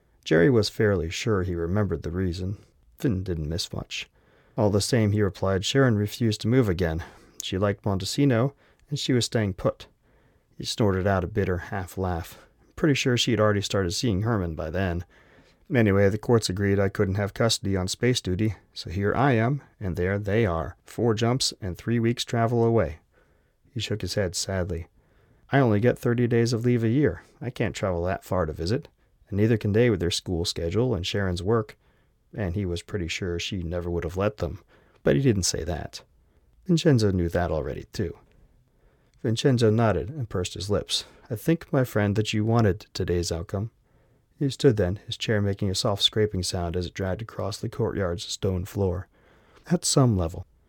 Jerry was fairly sure he remembered the reason. Finn didn't miss much. All the same, he replied, Sharon refused to move again. She liked Montesino and she was staying put. He snorted out a bitter half laugh. Pretty sure she'd already started seeing Herman by then. Anyway, the courts agreed I couldn't have custody on space duty, so here I am, and there they are, four jumps and three weeks' travel away. He shook his head sadly. I only get thirty days of leave a year. I can't travel that far to visit, and neither can they with their school schedule and Sharon's work. And he was pretty sure she never would have let them, but he didn't say that. Vincenzo knew that already, too. Vincenzo nodded and pursed his lips. I think, my friend, that you wanted today's outcome. He stood then, his chair making a soft scraping sound as it dragged across the courtyard's stone floor. At some level.